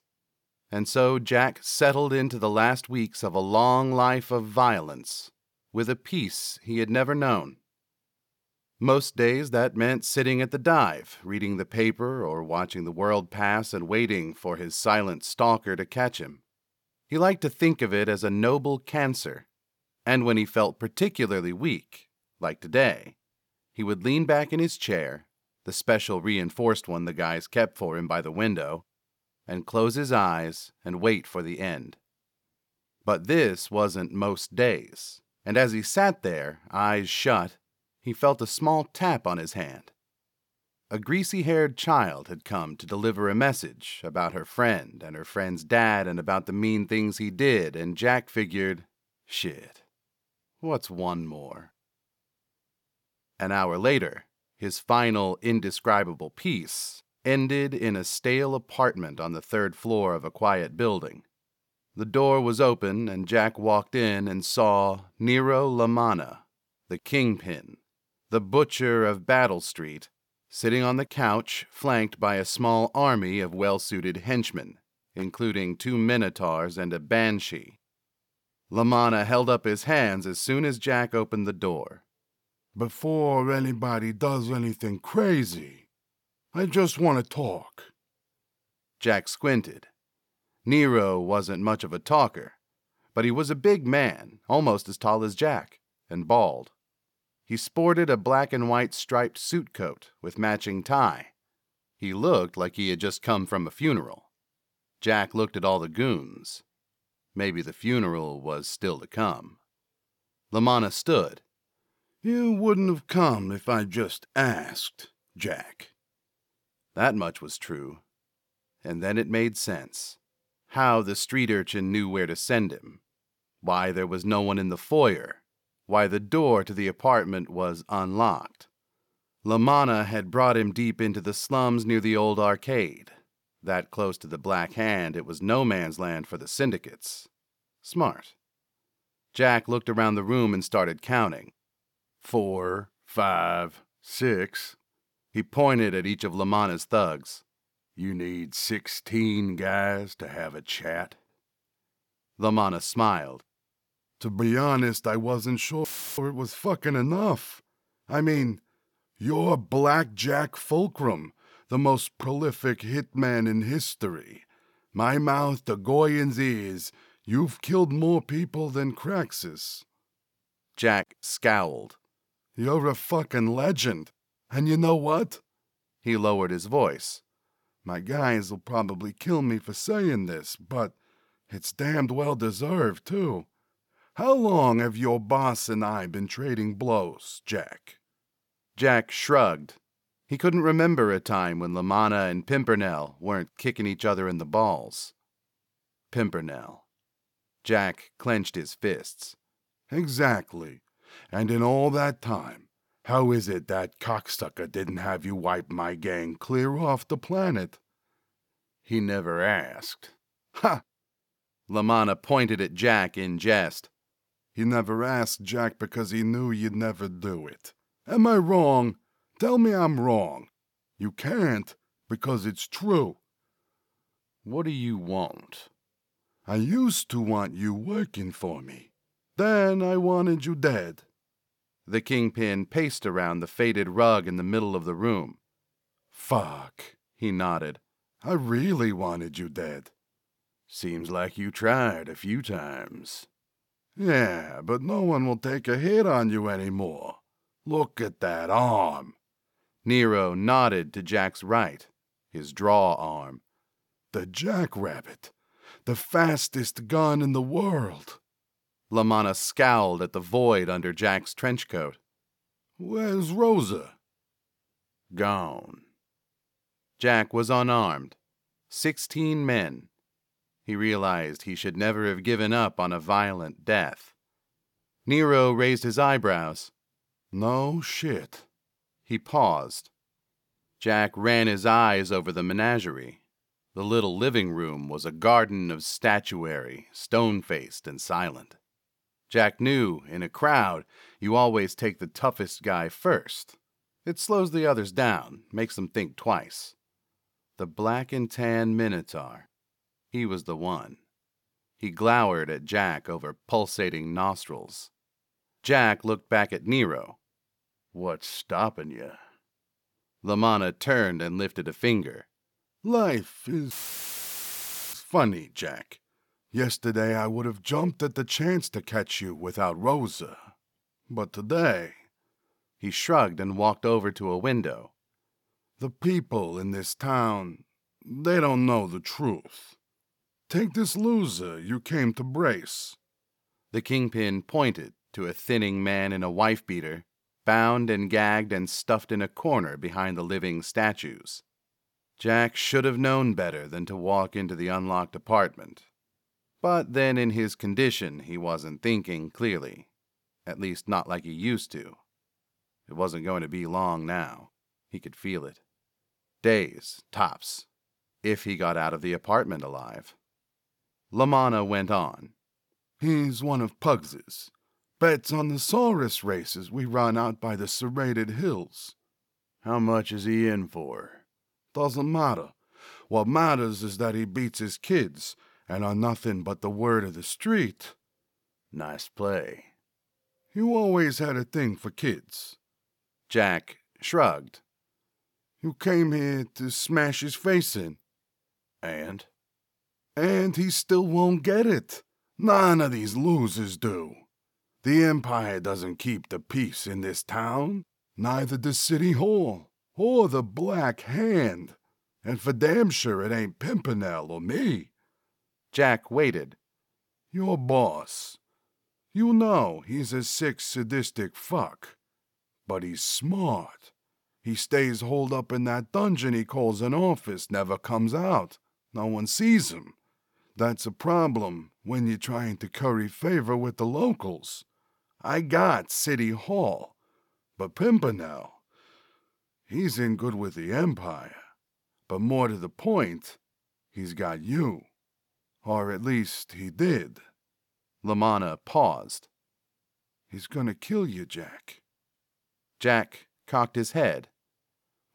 and so Jack settled into the last weeks of a long life of violence with a peace he had never known. Most days that meant sitting at the dive, reading the paper or watching the world pass and waiting for his silent stalker to catch him. He liked to think of it as a noble cancer, and when he felt particularly weak, like today, he would lean back in his chair the special reinforced one the guys kept for him by the window, and close his eyes and wait for the end. But this wasn't most days, and as he sat there, eyes shut, he felt a small tap on his hand. A greasy haired child had come to deliver a message about her friend and her friend's dad and about the mean things he did, and Jack figured, shit, what's one more? An hour later, his final indescribable peace ended in a stale apartment on the third floor of a quiet building the door was open and jack walked in and saw nero lamana the kingpin the butcher of battle street sitting on the couch flanked by a small army of well suited henchmen including two minotaurs and a banshee lamana held up his hands as soon as jack opened the door. Before anybody does anything crazy, I just want to talk. Jack squinted. Nero wasn't much of a talker, but he was a big man, almost as tall as Jack, and bald. He sported a black and white striped suit coat with matching tie. He looked like he had just come from a funeral. Jack looked at all the goons. Maybe the funeral was still to come. LaManna stood you wouldn't have come if i'd just asked jack that much was true and then it made sense how the street urchin knew where to send him why there was no one in the foyer why the door to the apartment was unlocked. lamana had brought him deep into the slums near the old arcade that close to the black hand it was no man's land for the syndicates smart jack looked around the room and started counting. Four, five, six. He pointed at each of Lamana's thugs. You need sixteen guys to have a chat. Lamana smiled. To be honest, I wasn't sure it was fucking enough. I mean, you're black Jack Fulcrum, the most prolific hitman in history. My mouth to Goyin's ears. You've killed more people than Craxis. Jack scowled you're a fucking legend and you know what he lowered his voice my guys'll probably kill me for saying this but it's damned well deserved too how long have your boss and i been trading blows jack jack shrugged he couldn't remember a time when lamana and pimpernel weren't kicking each other in the balls pimpernel jack clenched his fists exactly and in all that time how is it that cockstucker didn't have you wipe my gang clear off the planet he never asked ha lamana pointed at jack in jest he never asked jack because he knew you'd never do it am i wrong tell me i'm wrong you can't because it's true what do you want i used to want you working for me then I wanted you dead. The Kingpin paced around the faded rug in the middle of the room. Fuck, he nodded. I really wanted you dead. Seems like you tried a few times. Yeah, but no one will take a hit on you anymore. Look at that arm. Nero nodded to Jack's right, his draw arm. The Jack Rabbit. The fastest gun in the world lamanna scowled at the void under jack's trench coat where's rosa gone jack was unarmed sixteen men. he realized he should never have given up on a violent death nero raised his eyebrows no shit he paused jack ran his eyes over the menagerie the little living room was a garden of statuary stone faced and silent jack knew in a crowd you always take the toughest guy first it slows the others down makes them think twice the black and tan minotaur he was the one he glowered at jack over pulsating nostrils jack looked back at nero what's stopping you lamana turned and lifted a finger life is funny jack Yesterday I would have jumped at the chance to catch you without Rosa. But today... He shrugged and walked over to a window. The people in this town... they don't know the truth. Take this loser you came to brace. The kingpin pointed to a thinning man in a wife beater, bound and gagged and stuffed in a corner behind the living statues. Jack should have known better than to walk into the unlocked apartment. But then, in his condition, he wasn't thinking clearly—at least, not like he used to. It wasn't going to be long now. He could feel it. Days tops. If he got out of the apartment alive, Lamanna went on. He's one of Pugs's bets on the Saurus races. We run out by the serrated hills. How much is he in for? Doesn't matter. What matters is that he beats his kids. And on nothing but the word of the street. Nice play. You always had a thing for kids. Jack shrugged. You came here to smash his face in. And? And he still won't get it. None of these losers do. The Empire doesn't keep the peace in this town. Neither the City Hall or the Black Hand. And for damn sure it ain't Pimpernel or me. Jack waited. Your boss. You know he's a sick, sadistic fuck. But he's smart. He stays holed up in that dungeon he calls an office, never comes out. No one sees him. That's a problem when you're trying to curry favor with the locals. I got City Hall. But Pimpernel. He's in good with the Empire. But more to the point, he's got you. Or at least he did. Lamana paused. He's gonna kill you, Jack. Jack cocked his head.